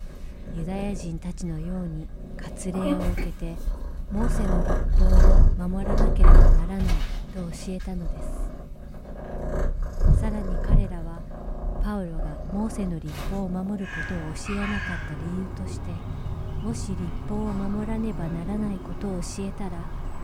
、ユダヤ人たちのように割礼を受けて、モーセの立法を守らなければならない。と教えたのですさらに彼らはパウロがモーセの立法を守ることを教えなかった理由としてもし立法を守らねばならないことを教えたら